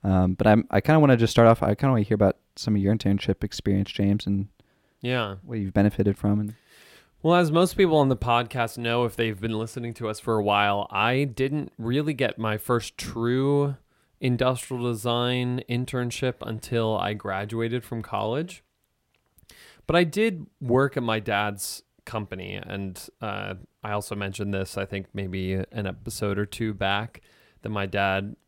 Um, but I'm, i I kind of want to just start off. I kind of want to hear about some of your internship experience, James, and yeah, what you've benefited from. And- well, as most people on the podcast know, if they've been listening to us for a while, I didn't really get my first true. Industrial design internship until I graduated from college, but I did work at my dad's company, and uh, I also mentioned this, I think maybe an episode or two back, that my dad